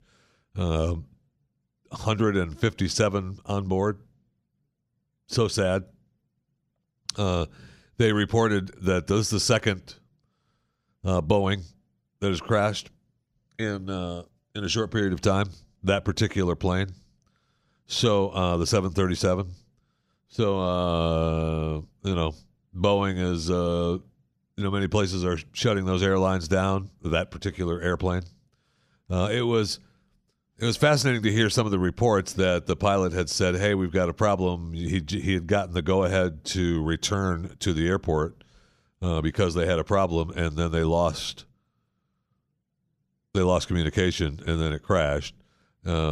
Uh, 157 on board. So sad. Uh, they reported that this is the second uh, Boeing that has crashed in uh, in a short period of time. That particular plane. So uh, the 737. So uh, you know Boeing is. Uh, you know, many places are shutting those airlines down. That particular airplane, uh, it was it was fascinating to hear some of the reports that the pilot had said, "Hey, we've got a problem." He he had gotten the go ahead to return to the airport uh, because they had a problem, and then they lost they lost communication, and then it crashed.